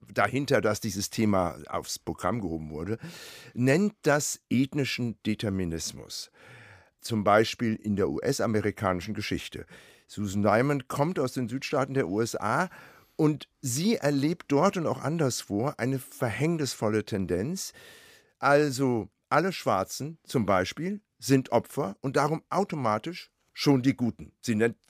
dahinter, dass dieses Thema aufs Programm gehoben wurde, nennt das ethnischen Determinismus. Zum Beispiel in der US-amerikanischen Geschichte. Susan Nyman kommt aus den Südstaaten der USA. Und sie erlebt dort und auch anderswo eine verhängnisvolle Tendenz. Also alle Schwarzen zum Beispiel sind Opfer und darum automatisch schon die Guten. Sie nennt